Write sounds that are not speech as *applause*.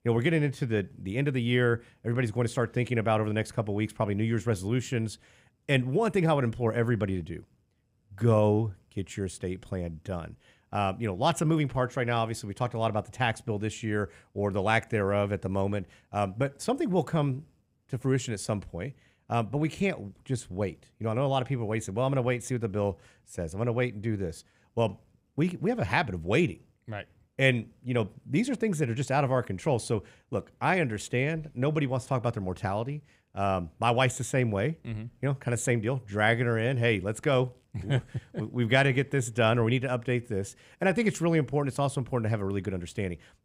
know we're getting into the the end of the year everybody's going to start thinking about over the next couple of weeks probably new year's resolutions and one thing I would implore everybody to do: go get your estate plan done. Um, you know, lots of moving parts right now. Obviously, we talked a lot about the tax bill this year, or the lack thereof at the moment. Um, but something will come to fruition at some point. Uh, but we can't just wait. You know, I know a lot of people wait and say, "Well, I'm going to wait and see what the bill says. I'm going to wait and do this." Well, we we have a habit of waiting, right? And you know, these are things that are just out of our control. So look, I understand. Nobody wants to talk about their mortality. Um, my wife's the same way, mm-hmm. you know, kind of same deal. Dragging her in, hey, let's go. Ooh, *laughs* we've got to get this done, or we need to update this. And I think it's really important. It's also important to have a really good understanding.